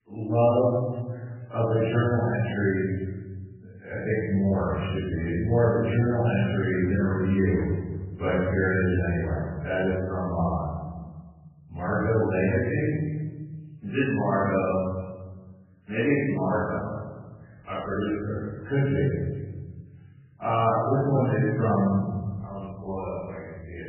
love of a journal entry. I think more should be. Is more of a journal entry than a review, but here it is anyway. That is from uh Margo Legacy. Is it Margo? Maybe it's Margot, our producer. Could be. Uh, this one is from I'll just blow it up so I can see